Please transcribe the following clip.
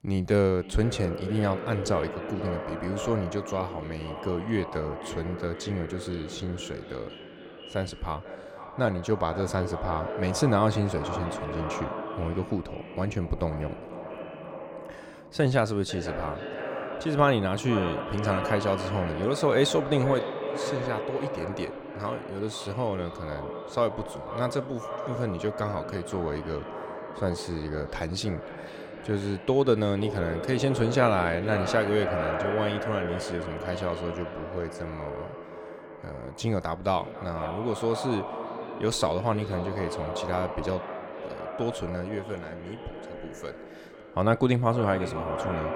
你的存钱一定要按照一个固定的比，比如说你就抓好每个月的存的金额就是薪水的三十趴，那你就把这三十趴每次拿到薪水就先存进去某一个户头，完全不动用，剩下是不是七十趴？七十趴你拿去平常的开销之后呢，有的时候诶，说不定会剩下多一点点，然后有的时候呢可能稍微不足，那这部部分你就刚好可以作为一个算是一个弹性。就是多的呢，你可能可以先存下来，那你下个月可能就万一突然临时有什么开销的时候，就不会这么呃金额达不到。那如果说是有少的话，你可能就可以从其他比较呃多存的月份来弥补这个部分。好，那固定花数还有一个什么好处呢